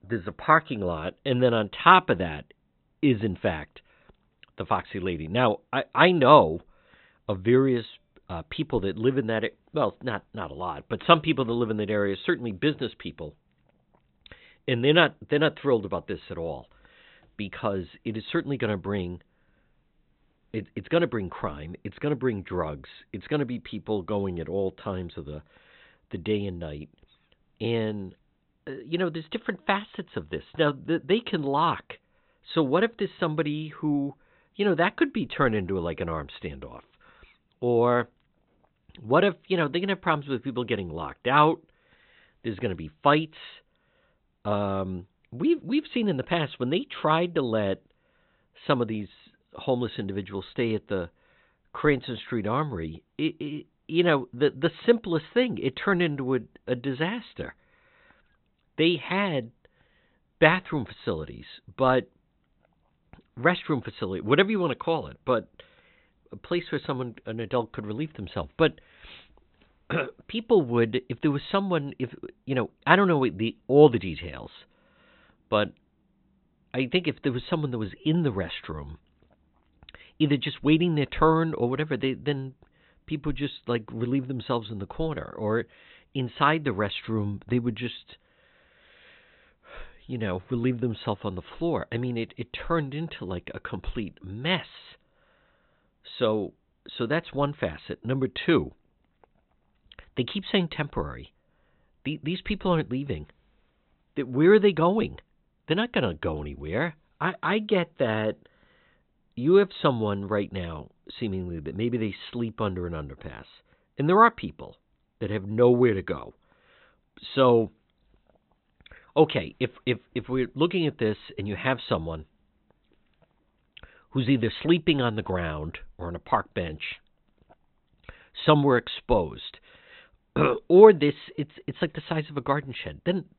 there's a parking lot, and then on top of that is, in fact, the Foxy Lady. Now I, I know of various uh, people that live in that. Well, not not a lot, but some people that live in that area, certainly business people. And they're not they're not thrilled about this at all, because it is certainly going to bring. It, it's going to bring crime. It's going to bring drugs. It's going to be people going at all times of the. The day and night. And, uh, you know, there's different facets of this. Now, th- they can lock. So, what if there's somebody who, you know, that could be turned into a, like an arm standoff? Or what if, you know, they're going to have problems with people getting locked out? There's going to be fights. Um, we've, we've seen in the past when they tried to let some of these homeless individuals stay at the Cranston Street Armory. it, it you know, the the simplest thing, it turned into a, a disaster. they had bathroom facilities, but restroom facility, whatever you want to call it, but a place where someone, an adult, could relieve themselves. but people would, if there was someone, if, you know, i don't know what the all the details, but i think if there was someone that was in the restroom, either just waiting their turn or whatever, they then, People just like relieve themselves in the corner or inside the restroom. They would just, you know, relieve themselves on the floor. I mean, it it turned into like a complete mess. So so that's one facet. Number two. They keep saying temporary. The, these people aren't leaving. They, where are they going? They're not gonna go anywhere. I I get that. You have someone right now. Seemingly, that maybe they sleep under an underpass, and there are people that have nowhere to go. So, okay, if if if we're looking at this, and you have someone who's either sleeping on the ground or on a park bench, somewhere exposed, or this—it's—it's it's like the size of a garden shed. Then,